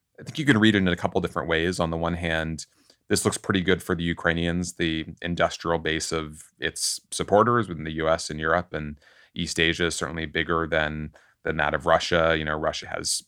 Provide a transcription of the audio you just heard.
I think you can read it in a couple of different ways. On the one hand, this looks pretty good for the Ukrainians. The industrial base of its supporters within the US and Europe and East Asia is certainly bigger than. Than that of Russia, you know, Russia has